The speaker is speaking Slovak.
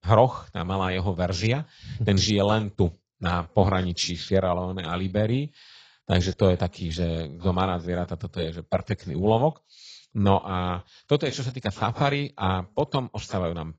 hroh, tá malá jeho verzia, ten žije len tu na pohraničí Sierra Leone a Liberii. Takže to je taký, že kto má rád zvieratá, toto je, že perfektný úlovok. No a toto je, čo sa týka safari a potom ostávajú nám